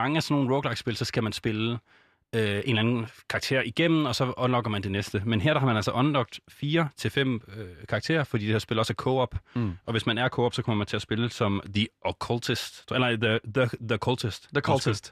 af sådan nogle roguelike spil, så skal man spille øh, en eller anden karakter igennem, og så unlocker man det næste. Men her der har man altså unlocked fire til fem øh, karakterer, fordi det her spil er også er co-op. Mm. Og hvis man er co-op, så kommer man til at spille som The Occultist. Eller The, the, the Cultist. The Cultist,